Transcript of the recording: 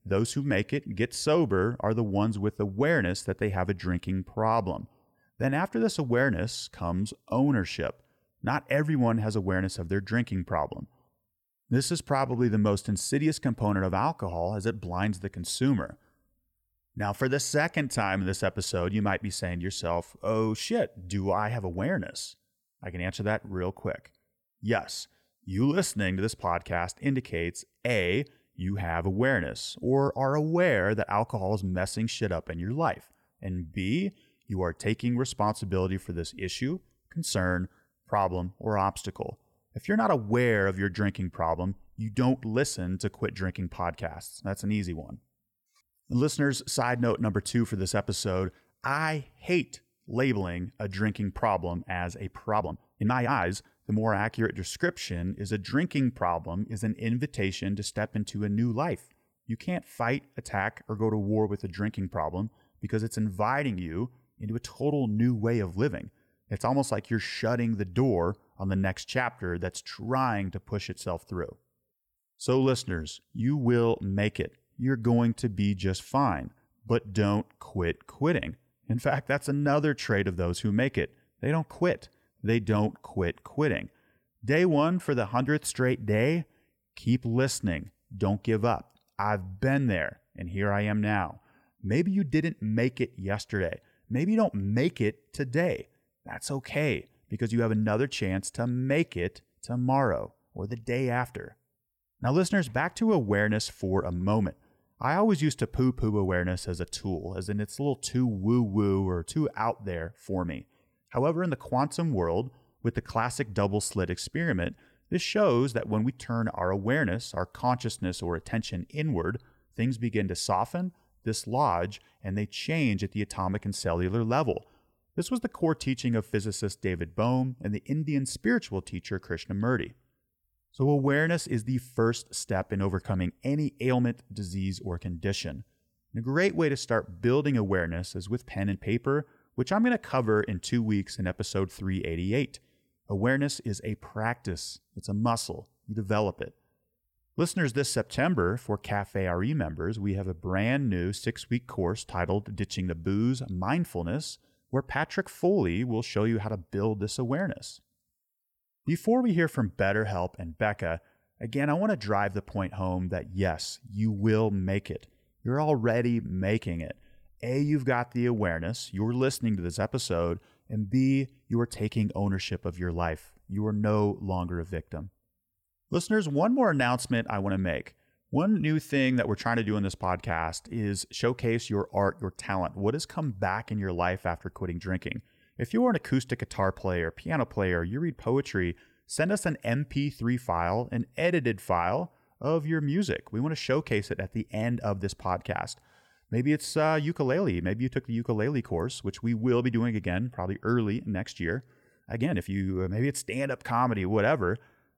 those who make it and get sober are the ones with awareness that they have a drinking problem. Then, after this awareness comes ownership. Not everyone has awareness of their drinking problem. This is probably the most insidious component of alcohol as it blinds the consumer. Now, for the second time in this episode, you might be saying to yourself, Oh shit, do I have awareness? I can answer that real quick. Yes, you listening to this podcast indicates A, you have awareness or are aware that alcohol is messing shit up in your life, and B, you are taking responsibility for this issue, concern, problem, or obstacle. If you're not aware of your drinking problem, you don't listen to quit drinking podcasts. That's an easy one. The listeners, side note number two for this episode I hate labeling a drinking problem as a problem. In my eyes, the more accurate description is a drinking problem is an invitation to step into a new life. You can't fight, attack, or go to war with a drinking problem. Because it's inviting you into a total new way of living. It's almost like you're shutting the door on the next chapter that's trying to push itself through. So, listeners, you will make it. You're going to be just fine, but don't quit quitting. In fact, that's another trait of those who make it. They don't quit, they don't quit quitting. Day one for the 100th straight day, keep listening. Don't give up. I've been there, and here I am now. Maybe you didn't make it yesterday. Maybe you don't make it today. That's okay because you have another chance to make it tomorrow or the day after. Now, listeners, back to awareness for a moment. I always used to poo poo awareness as a tool, as in it's a little too woo woo or too out there for me. However, in the quantum world, with the classic double slit experiment, this shows that when we turn our awareness, our consciousness, or attention inward, things begin to soften. Dislodge and they change at the atomic and cellular level. This was the core teaching of physicist David Bohm and the Indian spiritual teacher Krishnamurti. So, awareness is the first step in overcoming any ailment, disease, or condition. And a great way to start building awareness is with pen and paper, which I'm going to cover in two weeks in episode 388. Awareness is a practice, it's a muscle. You develop it. Listeners, this September for Cafe RE members, we have a brand new six week course titled Ditching the Booze Mindfulness, where Patrick Foley will show you how to build this awareness. Before we hear from BetterHelp and Becca, again, I want to drive the point home that yes, you will make it. You're already making it. A, you've got the awareness, you're listening to this episode, and B, you are taking ownership of your life. You are no longer a victim listeners one more announcement i want to make one new thing that we're trying to do in this podcast is showcase your art your talent what has come back in your life after quitting drinking if you are an acoustic guitar player piano player you read poetry send us an mp3 file an edited file of your music we want to showcase it at the end of this podcast maybe it's uh, ukulele maybe you took the ukulele course which we will be doing again probably early next year again if you maybe it's stand-up comedy whatever